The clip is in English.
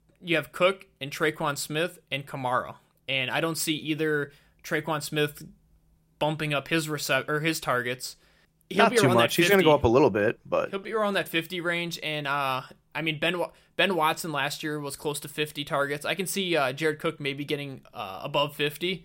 you have Cook and Traquan Smith and Kamara, and I don't see either Traquan Smith bumping up his rece- or his targets. He'll not be around too much. He's gonna go up a little bit, but he'll be around that fifty range and. uh I mean Ben Ben Watson last year was close to 50 targets. I can see uh, Jared Cook maybe getting uh, above 50